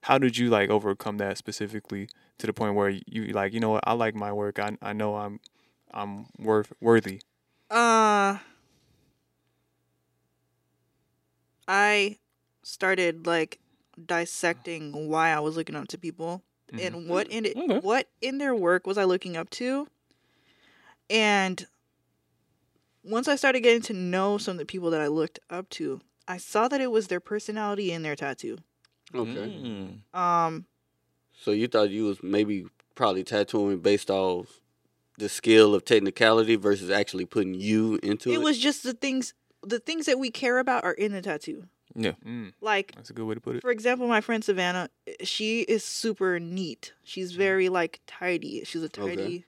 how did you like overcome that specifically to the point where you like you know what I like my work. I I know I'm. I'm worth worthy. Uh I started like dissecting why I was looking up to people mm-hmm. and what in it, okay. what in their work was I looking up to? And once I started getting to know some of the people that I looked up to, I saw that it was their personality and their tattoo. Okay. Mm. Um so you thought you was maybe probably tattooing based off the skill of technicality versus actually putting you into it. It was just the things the things that we care about are in the tattoo. Yeah. Like That's a good way to put it. For example, my friend Savannah, she is super neat. She's very like tidy. She's a tidy okay.